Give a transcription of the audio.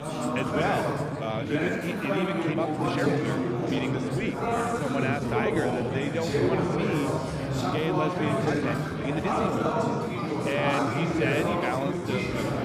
as well. Uh, even it even came up at the shareholder meeting this week, where someone asked Iger that they don't want to see gay and lesbian content in the Disney movies, and he said he balanced a, a